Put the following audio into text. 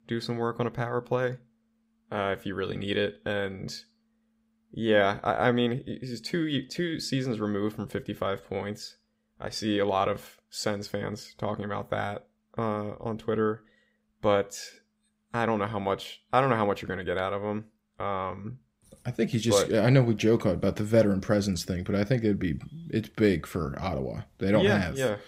do some work on a power play uh if you really need it and yeah i, I mean he's two two seasons removed from 55 points i see a lot of sens fans talking about that uh on twitter but i don't know how much i don't know how much you're gonna get out of him um, i think he's just but, i know we joke about the veteran presence thing but i think it'd be it's big for ottawa they don't yeah, have yeah.